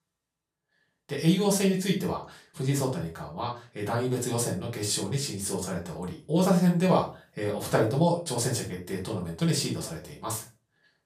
で、AO 戦については、藤井聡太二冠は、団位別予選の決勝に進出をされており、王座戦では、お二人とも挑戦者決定トーナメントにシードされています